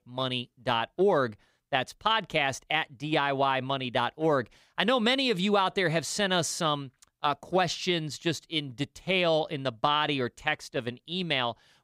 that's podcast at diymoney.org i know many of you out there have sent us some uh, questions just in detail in the body or text of an email